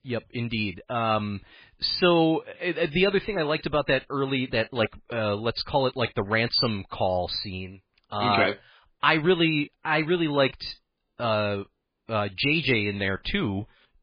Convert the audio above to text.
yep. Indeed. Um. So it, it, the other thing I liked about that early that like, uh, let's call it like the ransom call scene. Uh, okay. I really, I really liked uh, uh, JJ in there too